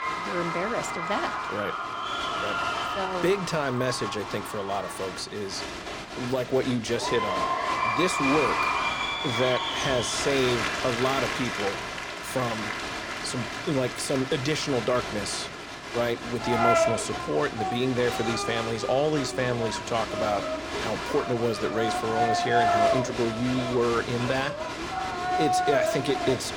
you're embarrassed of that right right so big time message I think for a lot of folks is like what you just hit on this work that has saved a lot of people from some like some additional darkness Right. With the emotional support and the being there for these families, all these families who talk about how important it was that raised for is here and how integral you were in that. It's I think it, it's